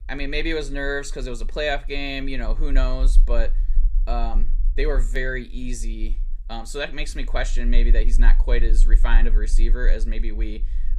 i mean maybe it was nerves because it was a playoff game you know who knows but um, they were very easy um, so that makes me question maybe that he's not quite as refined of a receiver as maybe we